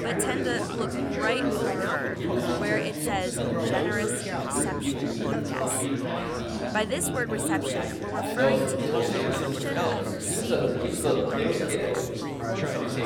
But tend to look right over where it says generous reception of guests. By this word reception, we're referring to the action of receiving someone into our home.